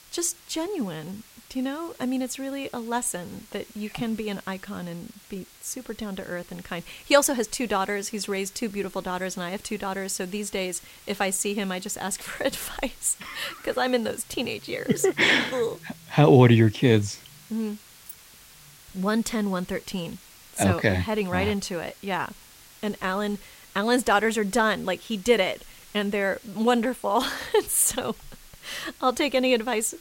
just genuine. Do you know? I mean, it's really a lesson that you can be an icon and be super down to earth and kind. He also has two daughters. He's raised two beautiful daughters, and I have two daughters. So these days, if I see him, I just ask for advice because I'm in those teenage years. How old are your kids? Mm-hmm. 110 113 so okay. heading right yeah. into it yeah and Alan Alan's daughters are done like he did it and they're wonderful so I'll take any advice